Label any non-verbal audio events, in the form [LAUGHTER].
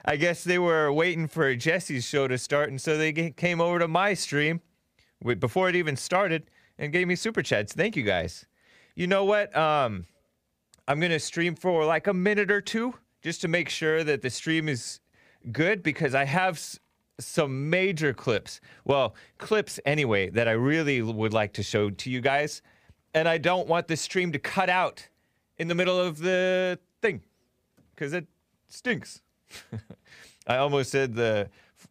I guess they were waiting for Jesse's show to start. And so they came over to my stream before it even started and gave me super chats. Thank you guys. You know what? Um, I'm going to stream for like a minute or two just to make sure that the stream is good because I have s- some major clips. Well, clips anyway, that I really would like to show to you guys. And I don't want the stream to cut out in the middle of the thing because it. Stinks. [LAUGHS] I almost said the